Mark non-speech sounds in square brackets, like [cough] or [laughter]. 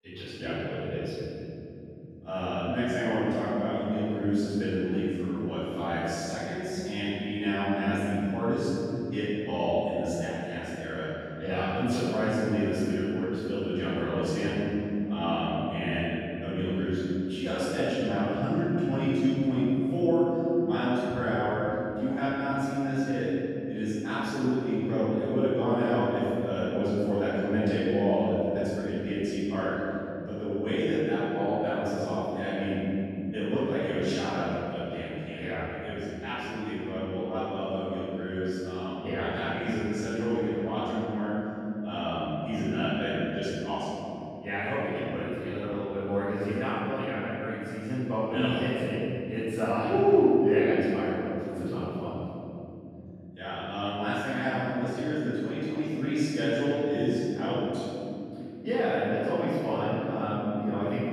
it just yeah, being what it is. Uh. Next thing I want to talk about. O'Neill Cruz has been in the league for what five seconds, and he now has the hardest hit ball in the Statcast era. Yeah. Uh, unsurprisingly, this leaderboard is filled with Giancarlo Stanton, um, and O'Neill Cruz just edged him out 122.4 miles per hour if you have not seen this hit it is absolutely incredible it would have gone out if uh, it wasn't for that Clemente wall at the Pittsburgh and PNC Park but the way that that ball bounces off i mean it looked like it was shot out of a damn cannon yeah. like it was absolutely incredible i love O'Neill Cruz um yeah. i'm happy he's in the central we get to watch him more um he's a nut i just awesome yeah, I hope he can put it together a little bit more because he's not really having a great season. But when no. he hits it, it's uh, [laughs] yeah, it's fireworks. It's a ton of fun. Yeah, uh, and the last thing I have on the list here is the 2023 schedule is out. Yeah, that's always fun. Um, you know, I think